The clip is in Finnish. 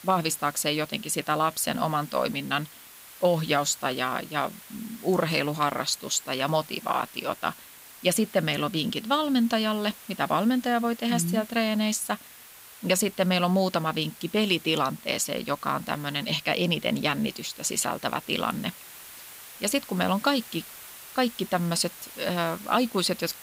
vahvistaakseen jotenkin sitä lapsen oman toiminnan ohjausta ja, ja urheiluharrastusta ja motivaatiota. Ja sitten meillä on vinkit valmentajalle, mitä valmentaja voi tehdä mm-hmm. siellä treeneissä. Ja sitten meillä on muutama vinkki pelitilanteeseen, joka on tämmöinen ehkä eniten jännitystä sisältävä tilanne. Ja sitten kun meillä on kaikki, kaikki tämmöiset aikuiset, jotka